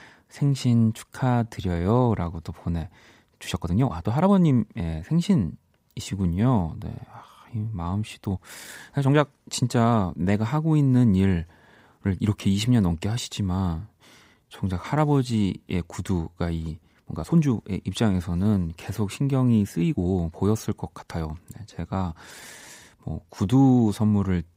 생신 축하드려요라고도 보내. 주셨거든요 아또 할아버님의 생신이시군요 네 아, 이 마음씨도 정작 진짜 내가 하고 있는 일을 이렇게 (20년) 넘게 하시지만 정작 할아버지의 구두가 이 뭔가 손주 의 입장에서는 계속 신경이 쓰이고 보였을 것 같아요 네. 제가 뭐 구두 선물을